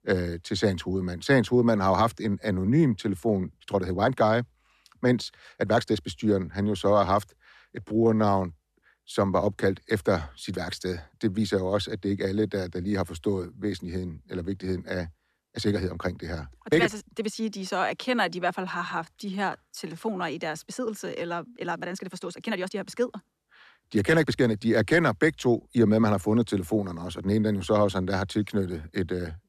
til sagens hovedmand. Sagens hovedmand har jo haft en anonym telefon, de tror, det hedder Wine Guy, mens at værkstedsbestyren, han jo så har haft et brugernavn, som var opkaldt efter sit værksted. Det viser jo også, at det ikke er alle, der, der lige har forstået væsentligheden eller vigtigheden af, af sikkerhed omkring det her. Og det, vil Begge... altså, det vil sige, at de så erkender, at de i hvert fald har haft de her telefoner i deres besiddelse, eller, eller hvordan skal det forstås, erkender de også de her beskeder? De erkender ikke beskærende, de erkender begge to, i og med, at man har fundet telefonerne også. Og den ene, den jo så er også, sådan, der har tilknyttet et,